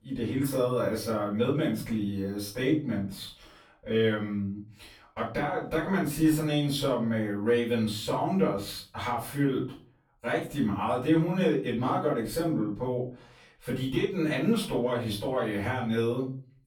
i det hele taget altså medmenneskelige statements. Øh, og der, der kan man sige sådan en som Raven Saunders har fyldt rigtig meget. Det er hun et meget godt eksempel på, fordi det er den anden store historie hernede.